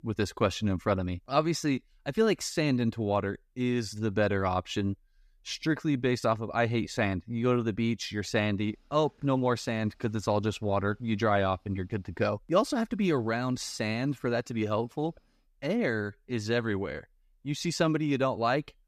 with this question in front of me. Obviously, I feel like sand into water is the better option, strictly based off of I hate sand. You go to the beach, you're sandy. Oh, no more sand because it's all just water. You dry off and you're good to go. You also have to be around sand for that to be helpful. Air is everywhere. You see somebody you don't like.